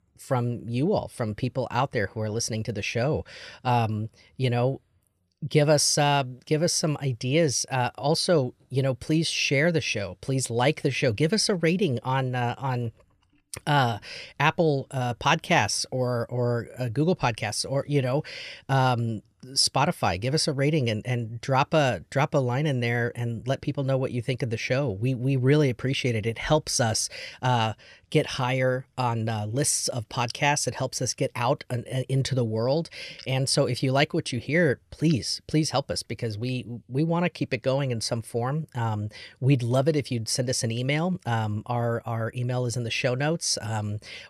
from you all, from people out there who are listening to the show. Um, you know, give us uh, give us some ideas. Uh, also, you know, please share the show. Please like the show. Give us a rating on uh, on uh apple uh, podcasts or or uh, google podcasts or you know um Spotify give us a rating and, and drop a drop a line in there and let people know what you think of the show we we really appreciate it it helps us uh, get higher on uh, lists of podcasts it helps us get out an, a, into the world and so if you like what you hear please please help us because we we want to keep it going in some form um, we'd love it if you'd send us an email um, our our email is in the show notes um,